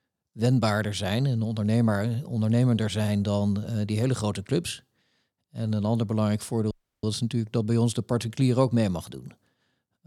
wendbaarder zijn en ondernemender zijn dan uh, die hele grote clubs. En een ander belangrijk voordeel is natuurlijk dat bij ons de particulier ook mee mag doen.